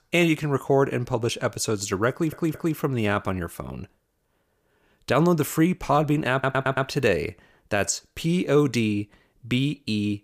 and you can record and publish episodes directly from the app on your phone. Download the free Podbean app today. That's P O D B E